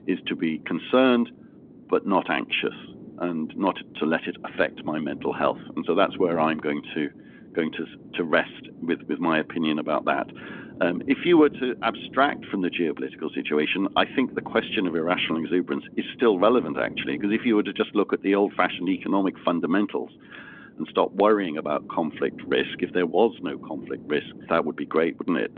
is to be concerned but not anxious. And not to let it affect my mental health, and so that 's where i 'm going to going to to rest with with my opinion about that. Um, if you were to abstract from the geopolitical situation, I think the question of irrational exuberance is still relevant actually because if you were to just look at the old fashioned economic fundamentals. And stop worrying about conflict risk. If there was no conflict risk, that would be great, wouldn't it?